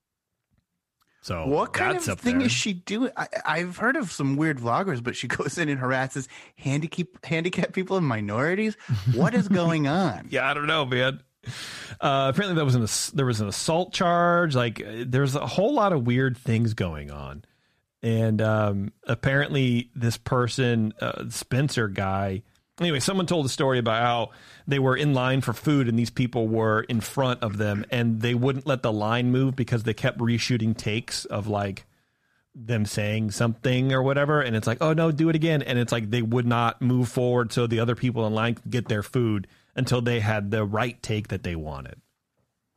So what kind that's of thing there. is she doing? I, I've heard of some weird vloggers, but she goes in and harasses handic- handicap people and minorities. What is going on? yeah, I don't know, man. Uh, apparently, that was an ass- there was an assault charge. Like, there's a whole lot of weird things going on. And um apparently this person, uh, Spencer guy anyway, someone told a story about how they were in line for food and these people were in front of them and they wouldn't let the line move because they kept reshooting takes of like them saying something or whatever, and it's like, Oh no, do it again and it's like they would not move forward so the other people in line could get their food until they had the right take that they wanted.